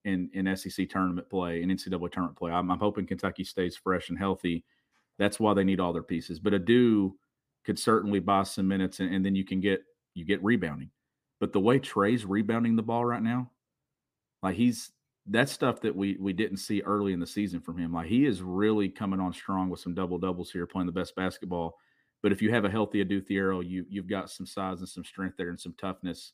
and in SEC tournament play and NCAA tournament play. I'm, I'm hoping Kentucky stays fresh and healthy. That's why they need all their pieces. But Adu could certainly buy some minutes and, and then you can get you get rebounding. But the way Trey's rebounding the ball right now, like he's that's stuff that we we didn't see early in the season from him. Like he is really coming on strong with some double doubles here, playing the best basketball. But if you have a healthy Adu Thierry, you you've got some size and some strength there and some toughness